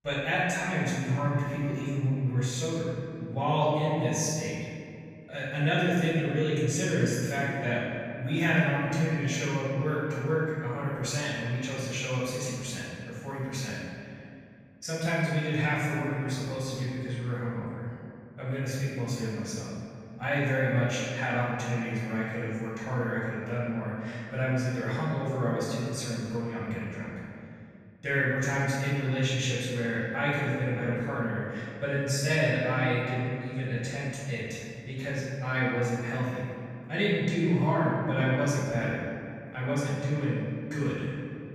but at times we harmed people even when we were sober while in this state a- another thing to really consider is the fact that we had an opportunity to show up work to work 100% and we chose to show up 60% or 40% sometimes we did half the work we were supposed to do because we were hungover i'm going to speak mostly of myself i very much had opportunities where i could have worked harder i could have done more but i was either hungover or i was too concerned with going out and getting drunk there were times in relationships where i could have been a better partner but instead i didn't even attempt it because i wasn't healthy i didn't do harm but i wasn't better i wasn't doing good